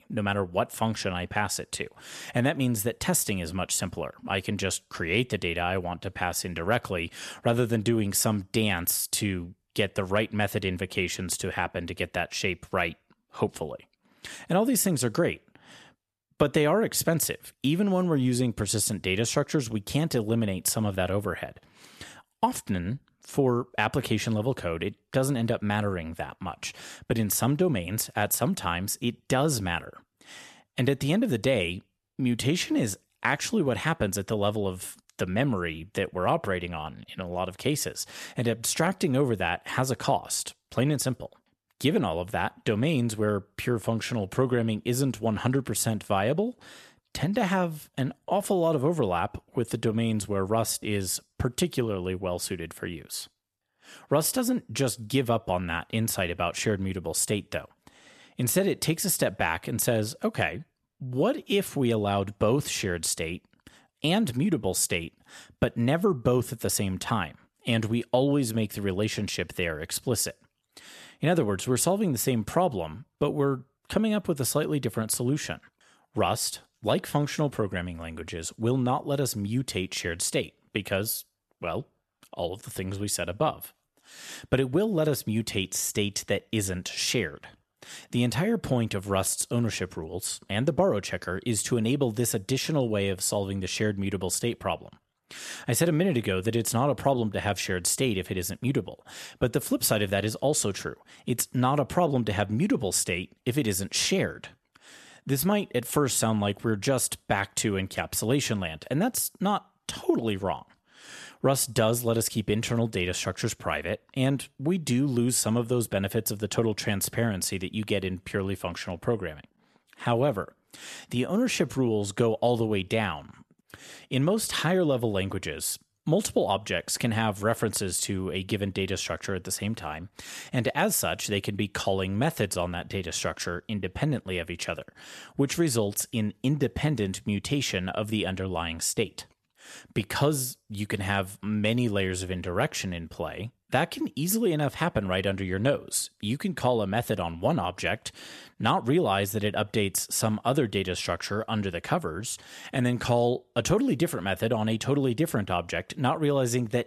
no matter what function I pass it to. And that means that testing is much simpler. I can just create the data I want to pass in directly rather than doing some dance to get the right method invocations to happen to get that shape right, hopefully. And all these things are great, but they are expensive. Even when we're using persistent data structures, we can't eliminate some of that overhead. Often, for application level code, it doesn't end up mattering that much. But in some domains, at some times, it does matter. And at the end of the day, mutation is actually what happens at the level of the memory that we're operating on in a lot of cases. And abstracting over that has a cost, plain and simple. Given all of that, domains where pure functional programming isn't 100% viable tend to have an awful lot of overlap with the domains where Rust is particularly well suited for use. Rust doesn't just give up on that insight about shared mutable state though. Instead it takes a step back and says, "Okay, what if we allowed both shared state and mutable state, but never both at the same time, and we always make the relationship there explicit?" In other words, we're solving the same problem, but we're coming up with a slightly different solution. Rust like functional programming languages will not let us mutate shared state because well all of the things we said above but it will let us mutate state that isn't shared the entire point of rust's ownership rules and the borrow checker is to enable this additional way of solving the shared mutable state problem i said a minute ago that it's not a problem to have shared state if it isn't mutable but the flip side of that is also true it's not a problem to have mutable state if it isn't shared this might at first sound like we're just back to encapsulation land, and that's not totally wrong. Rust does let us keep internal data structures private, and we do lose some of those benefits of the total transparency that you get in purely functional programming. However, the ownership rules go all the way down. In most higher level languages, Multiple objects can have references to a given data structure at the same time, and as such, they can be calling methods on that data structure independently of each other, which results in independent mutation of the underlying state. Because you can have many layers of indirection in play, that can easily enough happen right under your nose. You can call a method on one object, not realize that it updates some other data structure under the covers, and then call a totally different method on a totally different object, not realizing that